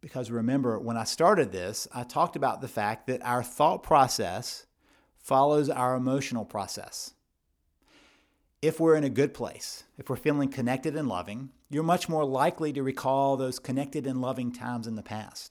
Because remember, when I started this, I talked about the fact that our thought process follows our emotional process. If we're in a good place, if we're feeling connected and loving, you're much more likely to recall those connected and loving times in the